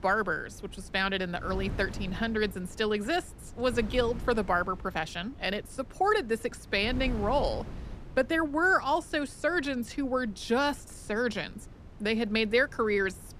Barbers, which was founded in the early 1300s and still exists, was a guild for the barber profession and it supported this expanding role. But there were also surgeons who were just surgeons. They had made their careers